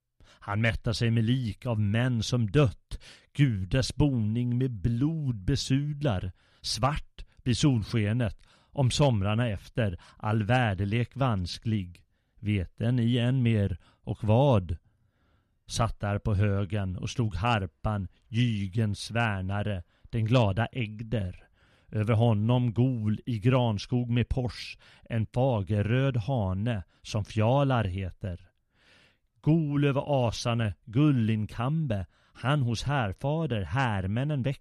Han mättar sig med lik av män som dött, gudas boning med blod besudlar. Svart vid solskenet om somrarna efter, all värdelek vansklig, Vet den I en mer, och vad? Satt där på högen och slog harpan, jygens värnare, den glada ägder. Över honom gol i granskog med pors, en fagerröd hane, som fjalar heter. gul över asane gullinkambe, han hos härfader, härmännen